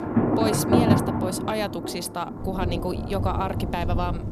Pois Mielestä pois ajatuksista kunhan niin kuin joka arkipäivä vaan